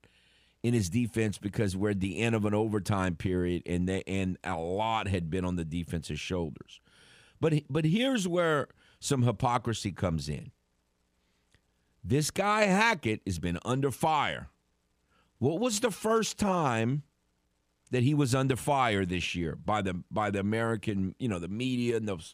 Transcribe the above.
in his defense, because we're at the end of an overtime period, and they, and a lot had been on the defense's shoulders, but but here's where some hypocrisy comes in. This guy Hackett has been under fire. What was the first time that he was under fire this year by the by the American you know the media and the